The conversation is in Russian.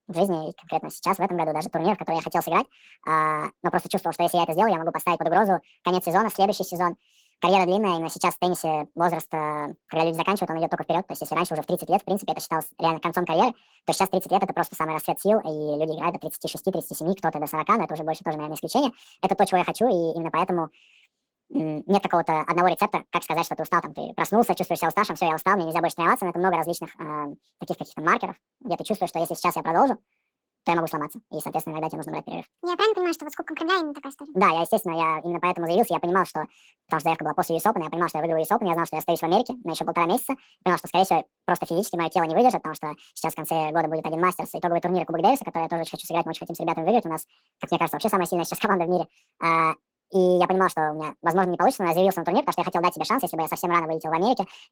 в жизни, и конкретно сейчас, в этом году, даже турниров, которые я хотел сыграть, но просто чувствовал, что если я это сделаю, я могу поставить под угрозу конец сезона, следующий сезон. Карьера длинная, именно сейчас в теннисе возраст когда люди заканчивают, он идет только вперед. То есть если раньше уже в 30 лет, в принципе, это считалось реально концом карьеры, то сейчас 30 лет – это просто самый расцвет сил, и люди играют до 36-37, кто-то до 40, но это уже больше тоже, наверное, исключение. Это то, чего я хочу, и именно поэтому нет какого-то одного рецепта, как сказать, что ты устал, там ты проснулся, чувствуешь себя уставшим, все, я устал, мне нельзя больше тренироваться, но это много различных таких каких-то маркеров, где ты чувствуешь, что если сейчас я продолжу, то я могу сломаться. И, соответственно, иногда тебе нужно брать перерыв. Я правильно понимаю, что вот с кубком Кремля именно такая история? Да, я, естественно, я именно поэтому заявился. Я понимал, что, потому что заявка была после US Open, я понимал, что я выигрываю US Open, я знал, что я остаюсь в Америке на еще полтора месяца, я понимал, что, скорее всего, Просто физически мое тело не выдержит, потому что сейчас в конце года будет один мастерс итоговый турнир Кубок Дэвиса, который я тоже очень хочу сыграть. Мы очень хотим с ребятами выиграть. У нас, как мне кажется, вообще самая сильная сейчас команда в мире. И я понимал, что у меня возможно не получится, но я заявился на турнир, потому что я хотел дать себе шанс, если бы я совсем рано вылетел в Америке